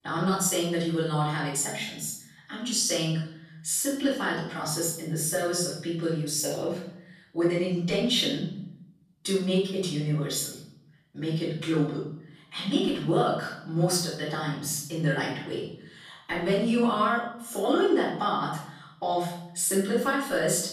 Now, I'm not saying that you will not have exceptions. I'm just saying simplify the process in the service of people you serve. With an intention to make it universal, make it global, and make it work most of the times in the right way. And when you are following that path of simplify first,